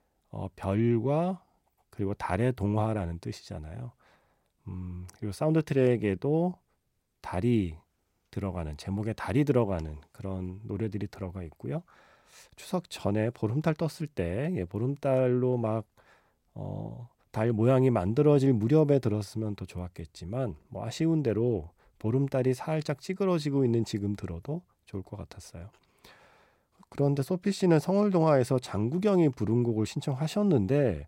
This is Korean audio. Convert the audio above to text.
어, 별과 그리고 달의 동화라는 뜻이잖아요. 음, 그리고 사운드트랙에도 달이 들어가는 제목에 달이 들어가는 그런 노래들이 들어가 있고요. 추석 전에 보름달 떴을 때 예, 보름달로 막달 어, 모양이 만들어질 무렵에 들었으면 더 좋았겠지만 뭐 아쉬운 대로 보름달이 살짝 찌그러지고 있는 지금 들어도 좋을 것 같았어요. 그런데 소피 씨는 성월 동화에서 장구경이 부른 곡을 신청하셨는데.